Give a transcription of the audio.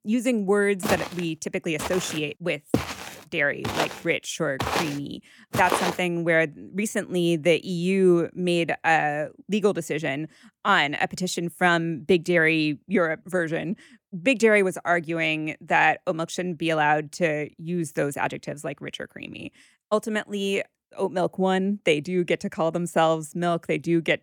using words that we typically associate with. Dairy like rich or creamy. That's something where recently the EU made a legal decision on a petition from Big Dairy Europe version. Big Dairy was arguing that oat milk shouldn't be allowed to use those adjectives like rich or creamy. Ultimately, oat milk won. They do get to call themselves milk. They do get